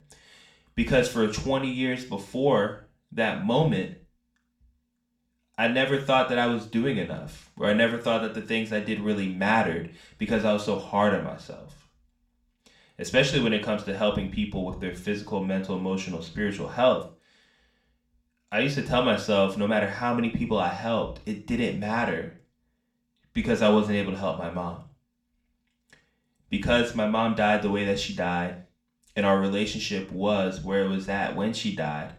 Because for 20 years before that moment, I never thought that I was doing enough, or I never thought that the things I did really mattered because I was so hard on myself. Especially when it comes to helping people with their physical, mental, emotional, spiritual health. I used to tell myself no matter how many people I helped, it didn't matter because I wasn't able to help my mom. Because my mom died the way that she died, and our relationship was where it was at when she died,